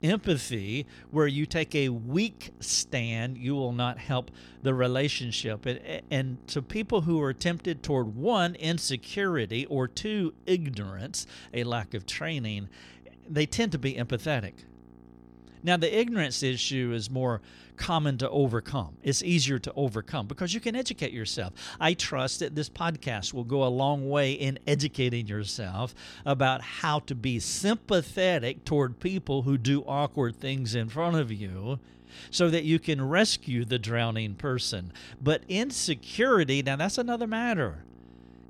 empathy where you take a weak stand you will not help the relationship and to people who are tempted toward one insecurity or two ignorance a lack of training they tend to be empathetic now, the ignorance issue is more common to overcome. It's easier to overcome because you can educate yourself. I trust that this podcast will go a long way in educating yourself about how to be sympathetic toward people who do awkward things in front of you so that you can rescue the drowning person. But insecurity, now that's another matter.